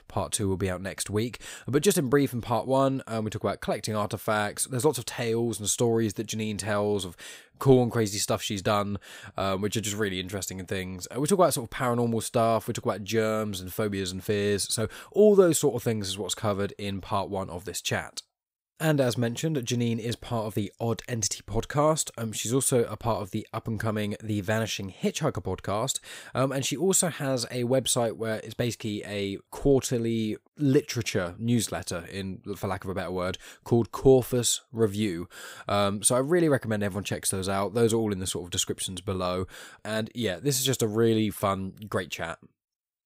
part two will be out next week but just in brief in part one um, we talk about collecting artifacts there's lots of tales and stories that janine tells of cool and crazy stuff she's done um, which are just really interesting and things we talk about sort of paranormal stuff we talk about germs and phobias and fears so all those sort of things is what's covered in part one of this chat and as mentioned, Janine is part of the Odd Entity podcast. Um, she's also a part of the up-and-coming The Vanishing Hitchhiker podcast. Um, and she also has a website where it's basically a quarterly literature newsletter, in for lack of a better word, called Corpus Review. Um, so I really recommend everyone checks those out. Those are all in the sort of descriptions below. And yeah, this is just a really fun, great chat.